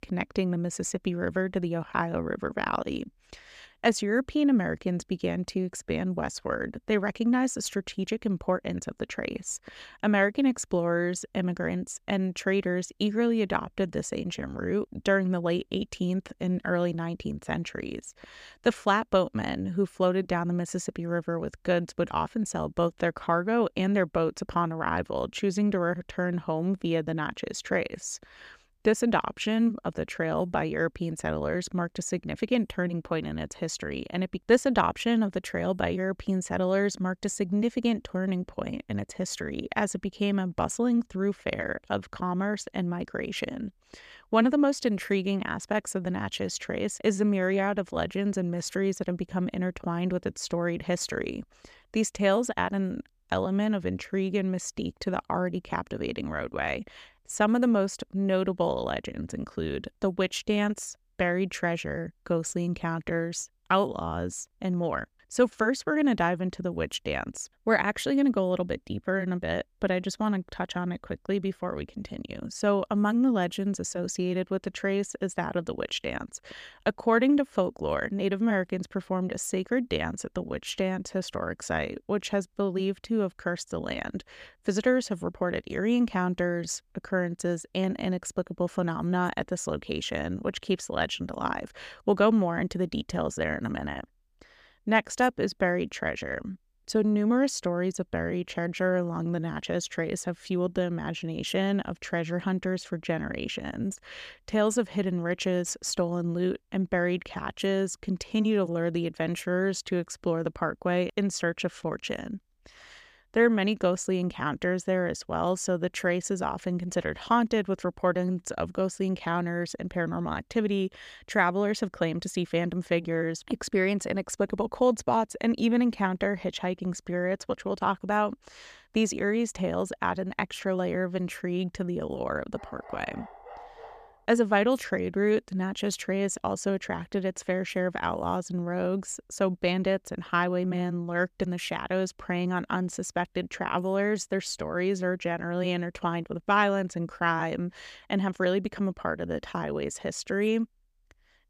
connecting the Mississippi River to the Ohio River Valley. As European Americans began to expand westward, they recognized the strategic importance of the trace. American explorers, immigrants, and traders eagerly adopted this ancient route during the late 18th and early 19th centuries. The flatboatmen who floated down the Mississippi River with goods would often sell both their cargo and their boats upon arrival, choosing to return home via the Natchez Trace. This adoption of the trail by European settlers marked a significant turning point in its history, and it be- this adoption of the trail by European settlers marked a significant turning point in its history as it became a bustling thoroughfare of commerce and migration. One of the most intriguing aspects of the Natchez Trace is the myriad of legends and mysteries that have become intertwined with its storied history. These tales add an element of intrigue and mystique to the already captivating roadway. Some of the most notable legends include the witch dance, buried treasure, ghostly encounters, outlaws, and more. So first we're going to dive into the witch dance. We're actually going to go a little bit deeper in a bit, but I just want to touch on it quickly before we continue. So among the legends associated with the trace is that of the witch dance. According to folklore, Native Americans performed a sacred dance at the Witch Dance historic site, which has believed to have cursed the land. Visitors have reported eerie encounters, occurrences and inexplicable phenomena at this location, which keeps the legend alive. We'll go more into the details there in a minute. Next up is buried treasure. So, numerous stories of buried treasure along the Natchez Trace have fueled the imagination of treasure hunters for generations. Tales of hidden riches, stolen loot, and buried catches continue to lure the adventurers to explore the parkway in search of fortune. There are many ghostly encounters there as well so the trace is often considered haunted with reportings of ghostly encounters and paranormal activity travelers have claimed to see phantom figures experience inexplicable cold spots and even encounter hitchhiking spirits which we'll talk about these eerie tales add an extra layer of intrigue to the allure of the parkway as a vital trade route, the Natchez Trace also attracted its fair share of outlaws and rogues. So bandits and highwaymen lurked in the shadows, preying on unsuspected travelers. Their stories are generally intertwined with violence and crime and have really become a part of the highway's history.